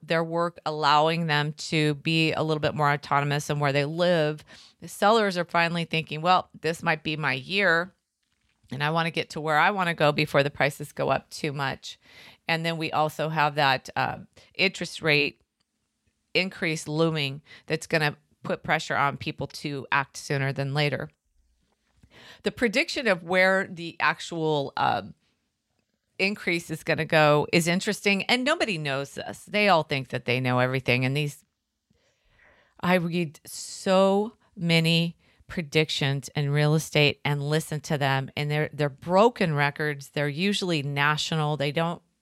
their work, allowing them to be a little bit more autonomous and where they live. The sellers are finally thinking, well, this might be my year. And I want to get to where I want to go before the prices go up too much. And then we also have that uh, interest rate increase looming, that's going to put pressure on people to act sooner than later. The prediction of where the actual um, increase is going to go is interesting, and nobody knows this. They all think that they know everything. And these, I read so many predictions in real estate and listen to them, and they're, they're broken records. They're usually national. They don't